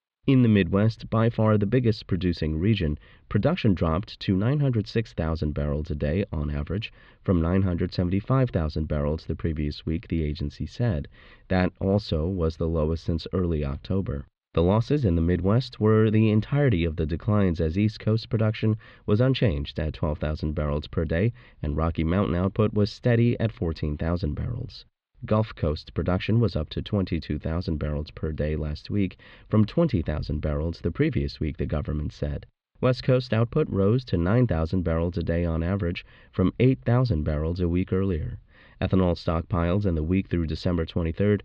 In the Midwest, by far the biggest producing region, production dropped to 906,000 barrels a day on average from 975,000 barrels the previous week, the agency said. That also was the lowest since early October. The losses in the Midwest were the entirety of the declines as East Coast production was unchanged at 12,000 barrels per day and Rocky Mountain output was steady at 14,000 barrels. Gulf Coast production was up to twenty two thousand barrels per day last week from twenty thousand barrels the previous week, the government said. West Coast output rose to nine thousand barrels a day on average from eight thousand barrels a week earlier. Ethanol stockpiles in the week through December